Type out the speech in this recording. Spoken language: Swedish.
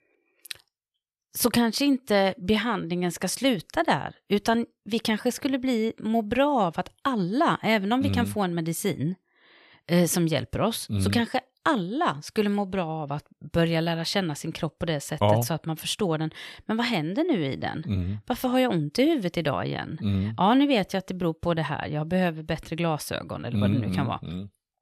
så kanske inte behandlingen ska sluta där, utan vi kanske skulle bli, må bra av att alla, även om mm. vi kan få en medicin eh, som hjälper oss, mm. så kanske alla skulle må bra av att börja lära känna sin kropp på det sättet ja. så att man förstår den. Men vad händer nu i den? Mm. Varför har jag ont i huvudet idag igen? Mm. Ja, nu vet jag att det beror på det här. Jag behöver bättre glasögon eller vad mm. det nu kan vara. Mm.